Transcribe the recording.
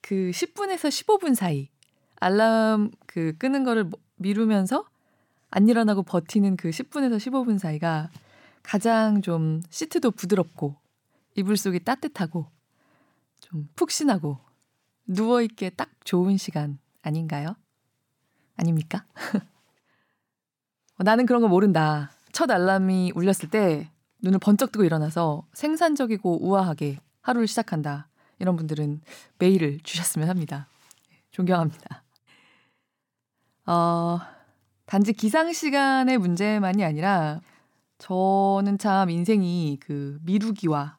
그 10분에서 15분 사이 알람 그 끄는 거를 미루면서 안 일어나고 버티는 그 10분에서 15분 사이가 가장 좀 시트도 부드럽고 이불 속이 따뜻하고 좀 푹신하고 누워 있게 딱 좋은 시간 아닌가요? 아닙니까? 나는 그런 거 모른다. 첫 알람이 울렸을 때 눈을 번쩍 뜨고 일어나서 생산적이고 우아하게 하루를 시작한다 이런 분들은 메일을 주셨으면 합니다. 존경합니다. 어. 단지 기상 시간의 문제만이 아니라 저는 참 인생이 그 미루기와